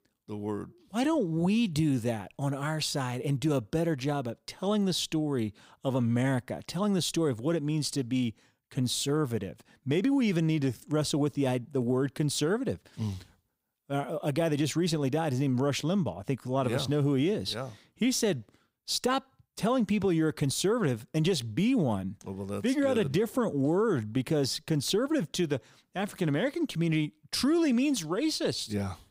the word. Why don't we do that on our side and do a better job of telling the story of America, telling the story of what it means to be conservative maybe we even need to wrestle with the the word conservative mm. uh, a guy that just recently died his name is Rush Limbaugh I think a lot of yeah. us know who he is yeah. he said stop telling people you're a conservative and just be one well, well, figure good. out a different word because conservative to the African-American community truly means racist yeah